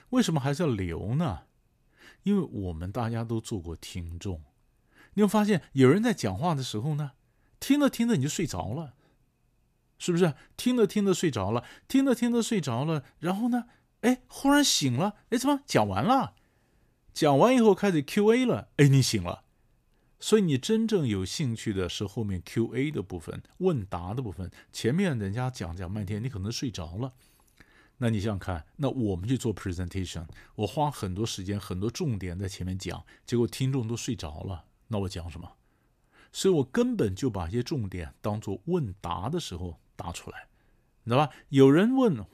为什么还是要留呢？因为我们大家都做过听众，你会发现有人在讲话的时候呢，听着听着你就睡着了。是不是听着听着睡着了，听着听着睡着了，然后呢，哎，忽然醒了，哎，怎么讲完了？讲完以后开始 Q&A 了，哎，你醒了。所以你真正有兴趣的是后面 Q&A 的部分，问答的部分。前面人家讲讲半天，你可能睡着了。那你想想看，那我们去做 presentation，我花很多时间、很多重点在前面讲，结果听众都睡着了，那我讲什么？所以我根本就把一些重点当做问答的时候。答出来，你知道吧？有人问